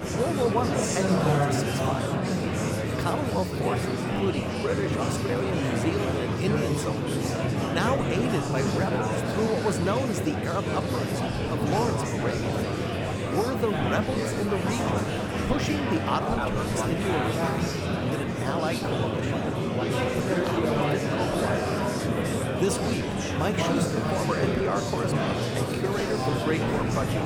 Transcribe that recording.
as world war i was heading towards a ceasefire Commonwealth forces, including British, Australian, New Zealand, and Indian soldiers, now aided by rebels through what was known as the Arab Uprising of Lawrence of Arabia fame, were the rebels in the region pushing the Ottoman Turks into a retreat in an allied coalition. But the Ottomans didn't go quietly. This week, Mike Schuster, former NPR correspondent and curator for the Great War